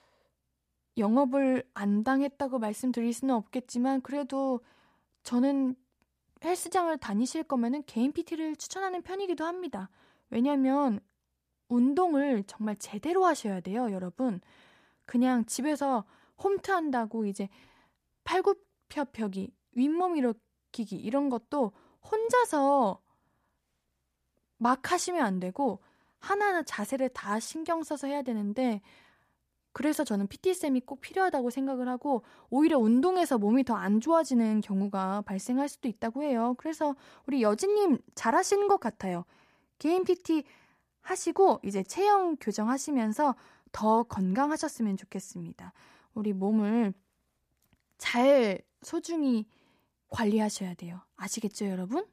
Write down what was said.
영업을 안 당했다고 말씀드릴 수는 없겠지만 그래도 저는 헬스장을 다니실 거면 개인 PT를 추천하는 편이기도 합니다. 왜냐하면 운동을 정말 제대로 하셔야 돼요, 여러분. 그냥 집에서 홈트한다고 이제 팔굽혀펴기, 윗몸일으키기 이런 것도 혼자서 막 하시면 안 되고 하나하나 자세를 다 신경 써서 해야 되는데 그래서 저는 PT 쌤이 꼭 필요하다고 생각을 하고 오히려 운동에서 몸이 더안 좋아지는 경우가 발생할 수도 있다고 해요. 그래서 우리 여진님 잘 하시는 것 같아요. 개인 PT 하시고, 이제 체형 교정 하시면서 더 건강하셨으면 좋겠습니다. 우리 몸을 잘 소중히 관리하셔야 돼요. 아시겠죠, 여러분?